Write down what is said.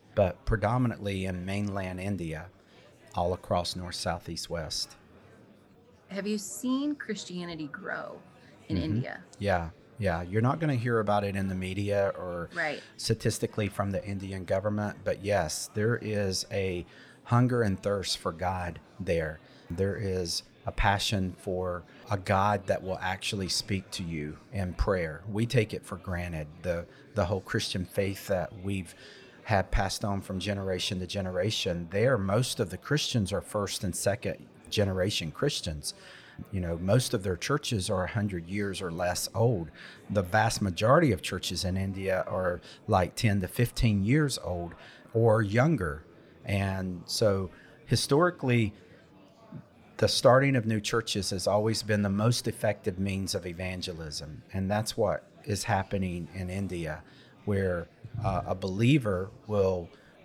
But predominantly in mainland India, all across north, south, east, west. Have you seen Christianity grow? in mm-hmm. India. Yeah. Yeah, you're not going to hear about it in the media or right. statistically from the Indian government, but yes, there is a hunger and thirst for God there. There is a passion for a God that will actually speak to you in prayer. We take it for granted the the whole Christian faith that we've had passed on from generation to generation. There most of the Christians are first and second generation Christians. You know, most of their churches are 100 years or less old. The vast majority of churches in India are like 10 to 15 years old or younger. And so, historically, the starting of new churches has always been the most effective means of evangelism. And that's what is happening in India, where uh, a believer will